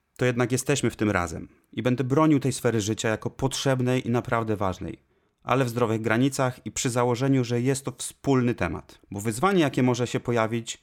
to jednak jesteśmy w tym razem i będę bronił tej sfery życia jako potrzebnej i naprawdę ważnej. Ale w zdrowych granicach i przy założeniu, że jest to wspólny temat. Bo wyzwanie, jakie może się pojawić,